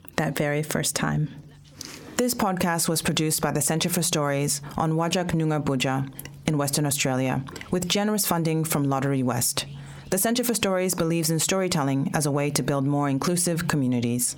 that very first time this podcast was produced by the centre for stories on wajak nunga buja in western australia with generous funding from lottery west the centre for stories believes in storytelling as a way to build more inclusive communities